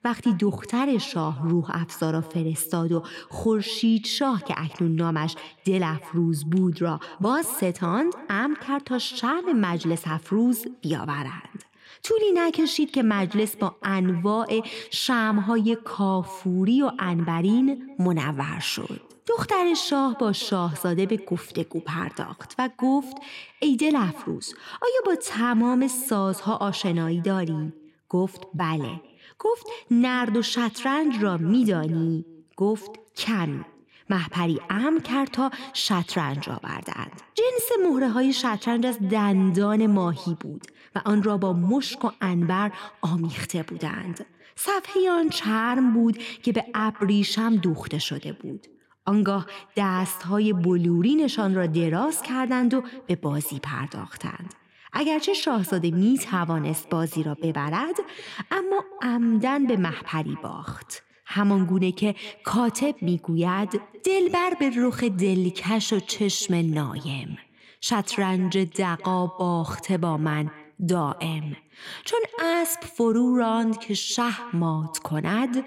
وقتی دختر شاه روح افزارا فرستاد و خورشید شاه که اکنون نامش دل افروز بود را باز ستاند ام کرد تا شرم مجلس افروز بیاورند طولی نکشید که مجلس با انواع شمهای کافوری و انبرین منور شد دختر شاه با شاهزاده به گفتگو پرداخت و گفت ای دل افروز، آیا با تمام سازها آشنایی داری؟ گفت بله گفت نرد و شطرنج را میدانی گفت کمی محپری اهم کرد تا شطرنج آوردند جنس مهره های شطرنج از دندان ماهی بود و آن را با مشک و انبر آمیخته بودند صفحه آن چرم بود که به ابریشم دوخته شده بود آنگاه دست های بلورینشان را دراز کردند و به بازی پرداختند اگرچه شاهزاده می توانست بازی را ببرد اما عمدن به محپری باخت همان گونه که کاتب میگوید دلبر به رخ دلکش و چشم نایم شطرنج دقا باخته با من دائم چون اسب فرو راند که شه مات کند